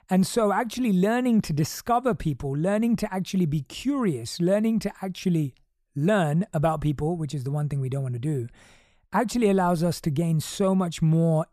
And so, actually, learning to discover people, learning to actually be curious, learning to actually learn about people, which is the one thing we don't want to do, actually allows us to gain so much more